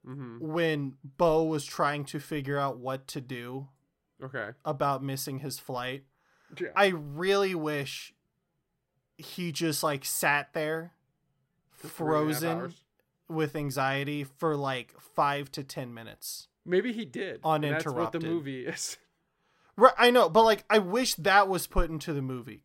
when Bo was trying to figure out what to do okay. about missing his flight. Yeah. I really wish he just like sat there, frozen, with anxiety for like five to ten minutes. Maybe he did uninterrupted. That's what the movie is, right? I know, but like, I wish that was put into the movie